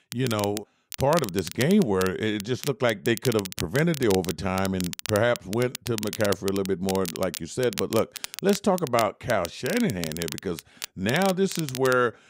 you know Part of this game where it just looked like they could have prevented the overtime and perhaps went to McCaffrey a little bit more, like you said. But look, let's talk about Cal Shanahan here because now this is where